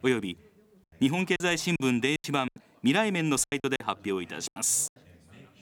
および日本経済新聞電子版未来面のサイトで発表いたします